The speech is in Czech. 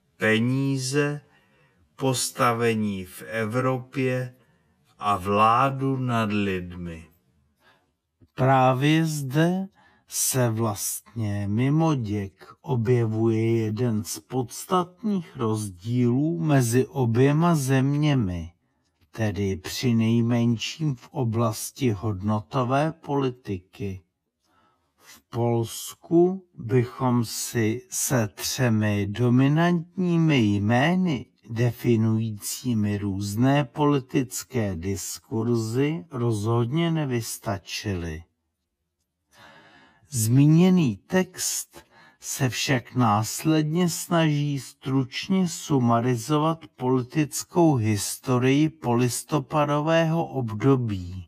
peníze, postavení v Evropě a vládu nad lidmi. Právě zde se vlastně mimoděk objevuje jeden z podstatných rozdílů mezi oběma zeměmi, tedy při nejmenším v oblasti hodnotové politiky. V Polsku bychom si se třemi dominantními jmény definujícími různé politické diskurzy rozhodně nevystačili. Zmíněný text se však následně snaží stručně sumarizovat politickou historii polistopadového období,